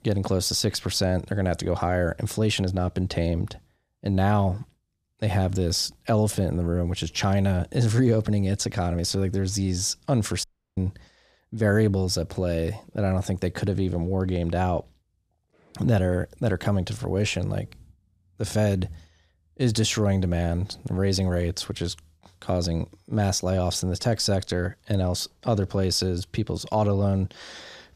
getting close to six percent. They're going to have to go higher. Inflation has not been tamed, and now they have this elephant in the room, which is China is reopening its economy. So like there's these unforeseen variables at play that I don't think they could have even war gamed out that are that are coming to fruition. Like the Fed. Is destroying demand, and raising rates, which is causing mass layoffs in the tech sector and else other places. People's auto loan